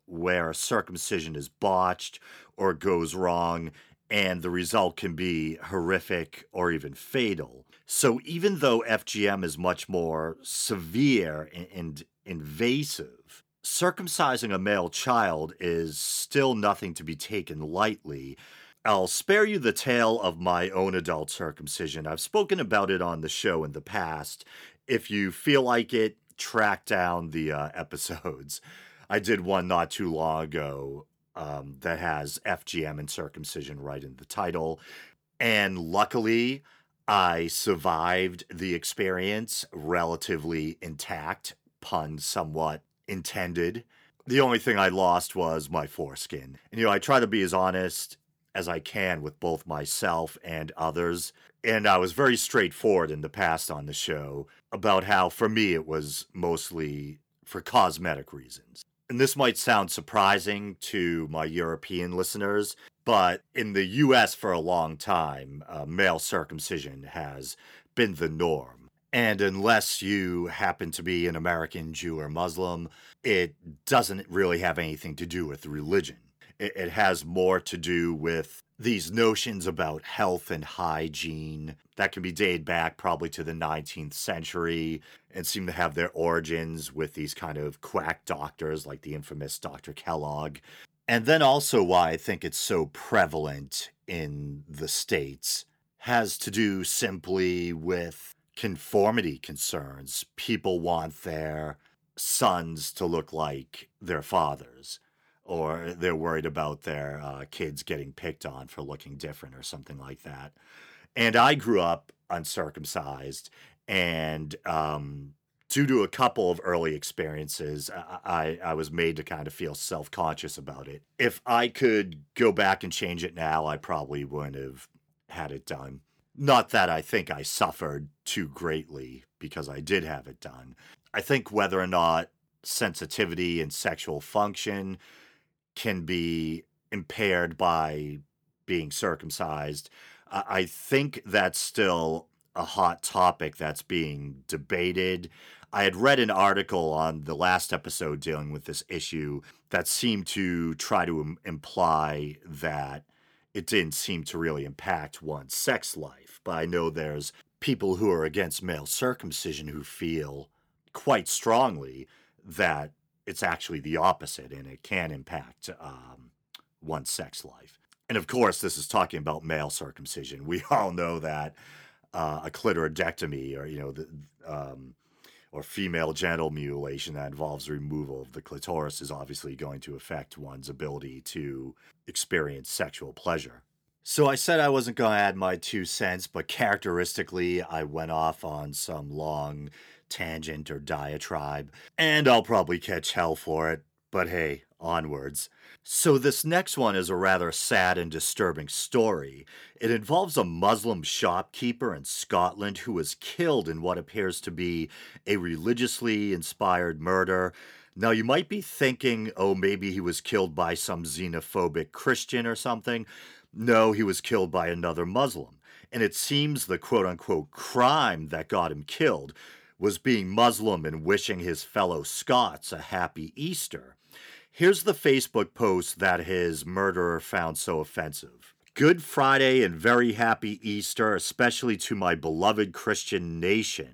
where circumcision is botched or goes wrong, and the result can be horrific or even fatal. So, even though FGM is much more severe and invasive, circumcising a male child is still nothing to be taken lightly. I'll spare you the tale of my own adult circumcision. I've spoken about it on the show in the past. If you feel like it, track down the uh, episodes i did one not too long ago um, that has fgm and circumcision right in the title and luckily i survived the experience relatively intact pun somewhat intended the only thing i lost was my foreskin and you know i try to be as honest as I can with both myself and others. And I was very straightforward in the past on the show about how, for me, it was mostly for cosmetic reasons. And this might sound surprising to my European listeners, but in the US for a long time, uh, male circumcision has been the norm. And unless you happen to be an American Jew or Muslim, it doesn't really have anything to do with religion. It has more to do with these notions about health and hygiene that can be dated back probably to the 19th century and seem to have their origins with these kind of quack doctors like the infamous Dr. Kellogg. And then also, why I think it's so prevalent in the States has to do simply with conformity concerns. People want their sons to look like their fathers. Or they're worried about their uh, kids getting picked on for looking different or something like that. And I grew up uncircumcised. And um, due to a couple of early experiences, I, I was made to kind of feel self conscious about it. If I could go back and change it now, I probably wouldn't have had it done. Not that I think I suffered too greatly because I did have it done. I think whether or not sensitivity and sexual function. Can be impaired by being circumcised. I think that's still a hot topic that's being debated. I had read an article on the last episode dealing with this issue that seemed to try to Im- imply that it didn't seem to really impact one's sex life. But I know there's people who are against male circumcision who feel quite strongly that. It's actually the opposite, and it can impact um, one's sex life. And of course, this is talking about male circumcision. We all know that uh, a clitoridectomy or, you know, the, um, or female genital mutilation that involves removal of the clitoris is obviously going to affect one's ability to experience sexual pleasure. So, I said I wasn't going to add my two cents, but characteristically, I went off on some long tangent or diatribe. And I'll probably catch hell for it. But hey, onwards. So, this next one is a rather sad and disturbing story. It involves a Muslim shopkeeper in Scotland who was killed in what appears to be a religiously inspired murder. Now, you might be thinking, oh, maybe he was killed by some xenophobic Christian or something. No, he was killed by another Muslim. And it seems the quote unquote crime that got him killed was being Muslim and wishing his fellow Scots a happy Easter. Here's the Facebook post that his murderer found so offensive Good Friday and very happy Easter, especially to my beloved Christian